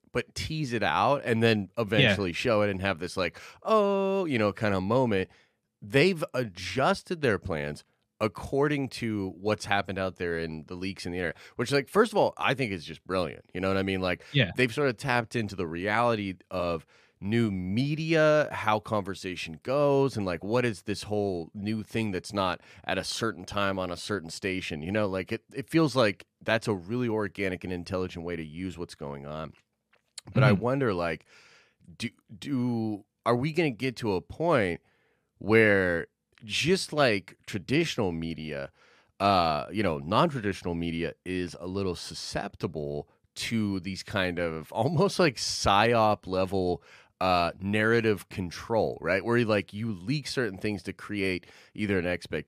But tease it out and then eventually yeah. show it and have this, like, oh, you know, kind of moment. They've adjusted their plans according to what's happened out there in the leaks in the air, which, like, first of all, I think is just brilliant. You know what I mean? Like, yeah. they've sort of tapped into the reality of new media, how conversation goes, and like, what is this whole new thing that's not at a certain time on a certain station? You know, like, it, it feels like that's a really organic and intelligent way to use what's going on but mm-hmm. i wonder like do, do are we going to get to a point where just like traditional media uh you know non-traditional media is a little susceptible to these kind of almost like psyop level uh narrative control right where you like you leak certain things to create either an